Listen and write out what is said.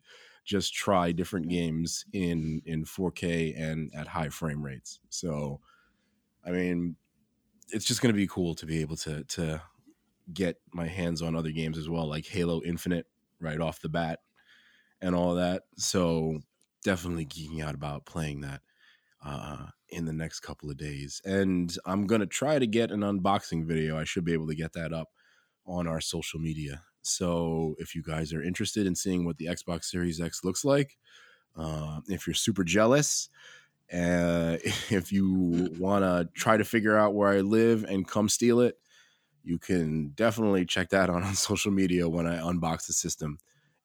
just try different games in in 4k and at high frame rates so i mean it's just going to be cool to be able to to get my hands on other games as well like halo infinite right off the bat and all that. So definitely geeking out about playing that uh, in the next couple of days. And I'm gonna try to get an unboxing video. I should be able to get that up on our social media. So if you guys are interested in seeing what the Xbox Series X looks like, uh, if you're super jealous and uh, if you want to try to figure out where I live and come steal it, you can definitely check that out on, on social media when I unbox the system